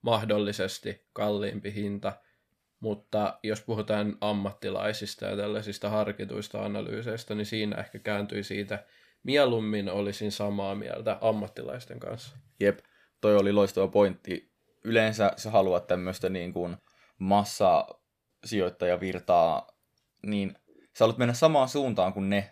mahdollisesti kalliimpi hinta. Mutta jos puhutaan ammattilaisista ja tällaisista harkituista analyyseista, niin siinä ehkä kääntyi siitä mieluummin olisin samaa mieltä ammattilaisten kanssa. Jep, toi oli loistava pointti. Yleensä sä haluat tämmöistä niin kuin massasijoittajavirtaa, niin sä haluat mennä samaan suuntaan kuin ne,